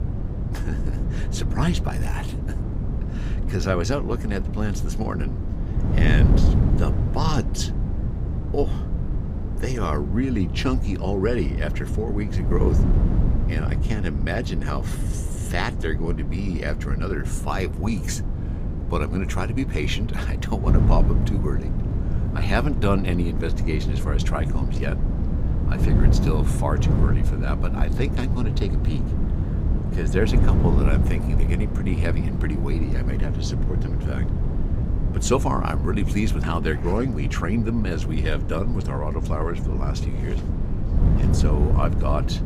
surprised by that because I was out looking at the plants this morning and the buds. Oh, they are really chunky already after four weeks of growth. And I can't imagine how fat they're going to be after another five weeks. But I'm going to try to be patient. I don't want to pop them too early. I haven't done any investigation as far as trichomes yet. I figure it's still far too early for that. But I think I'm going to take a peek because there's a couple that I'm thinking they're getting pretty heavy and pretty weighty. I might have to support them, in fact. But so far, I'm really pleased with how they're growing. We trained them as we have done with our auto flowers for the last few years. And so I've got